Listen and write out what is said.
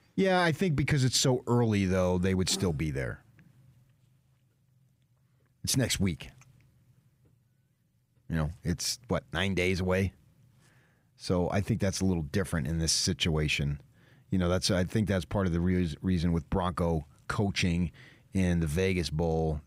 Yeah, I think because it's so early, though, they would still be there. It's next week, you know. It's what nine days away, so I think that's a little different in this situation. You know, that's I think that's part of the re- reason with Bronco coaching in the Vegas Bowl,